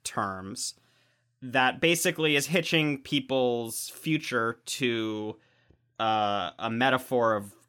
terms that basically is hitching people's future to. Uh, a metaphor of,